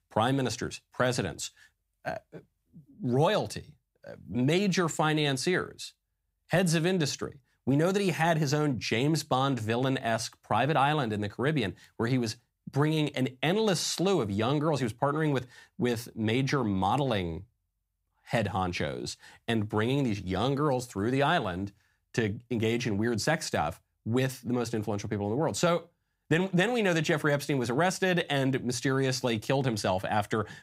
prime ministers, presidents, uh, royalty, uh, major financiers, heads of industry. We know that he had his own James Bond villain esque private island in the Caribbean, where he was bringing an endless slew of young girls. He was partnering with with major modeling head honchos and bringing these young girls through the island to engage in weird sex stuff with the most influential people in the world. So then, then we know that Jeffrey Epstein was arrested and mysteriously killed himself after